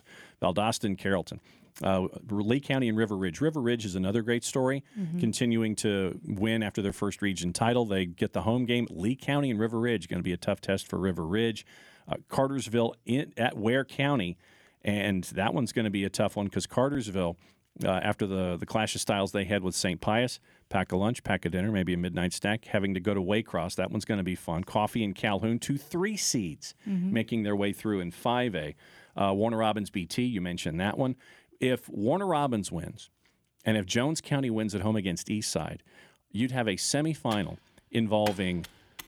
Valdosta and Carrollton. Uh, Lee County and River Ridge. River Ridge is another great story, mm-hmm. continuing to win after their first region title. They get the home game. Lee County and River Ridge, going to be a tough test for River Ridge. Uh, Cartersville in, at Ware County. And that one's going to be a tough one because Cartersville, uh, after the the clash of styles they had with St. Pius, pack a lunch, pack a dinner, maybe a midnight snack, having to go to Waycross. That one's going to be fun. Coffee and Calhoun, two three seeds, mm-hmm. making their way through in five A. Uh, Warner Robbins B T. You mentioned that one. If Warner Robbins wins, and if Jones County wins at home against Eastside, you'd have a semifinal involving.